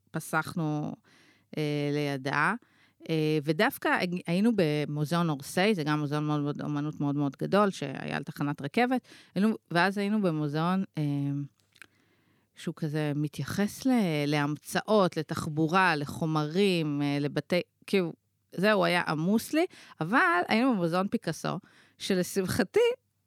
פסחנו אה, לידה. Uh, ודווקא היינו במוזיאון אורסי, זה גם מוזיאון מאוד מאוד אמנות מאוד מאוד גדול שהיה לתחנת רכבת, היינו, ואז היינו במוזיאון uh, שהוא כזה מתייחס ל- להמצאות, לתחבורה, לחומרים, uh, לבתי, כאילו, זהו, היה עמוס לי, אבל היינו במוזיאון פיקאסו, שלשמחתי,